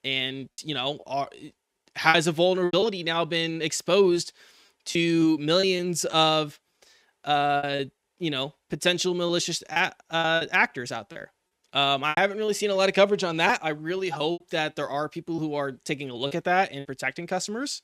and you know are, has a vulnerability now been exposed to millions of uh you know potential malicious a- uh actors out there. Um I haven't really seen a lot of coverage on that. I really hope that there are people who are taking a look at that and protecting customers.